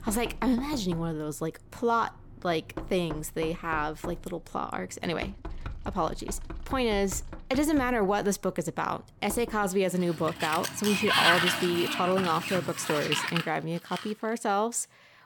i was like i'm imagining one of those like plot like things they have like little plot arcs anyway apologies point is. It doesn't matter what this book is about. S.A. Cosby has a new book out, so we should all just be toddling off to our bookstores and grabbing a copy for ourselves,